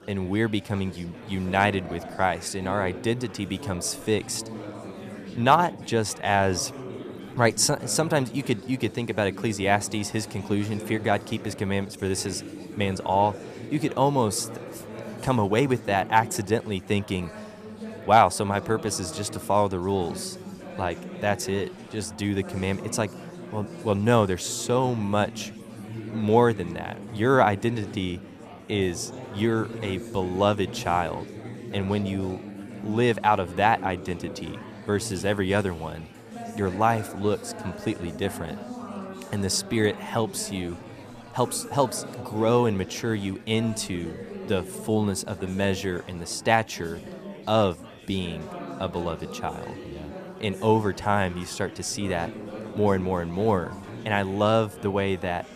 and we're becoming un- united with christ and our identity becomes fixed not just as right so- sometimes you could you could think about ecclesiastes his conclusion fear god keep his commandments for this is man's all you could almost th- th- come away with that accidentally thinking wow so my purpose is just to follow the rules like that's it, just do the commandment. It's like, well, well, no, there's so much more than that. Your identity is you're a beloved child, and when you live out of that identity versus every other one, your life looks completely different, and the spirit helps you helps helps grow and mature you into the fullness of the measure and the stature of being a beloved child, yeah and over time you start to see that more and more and more and i love the way that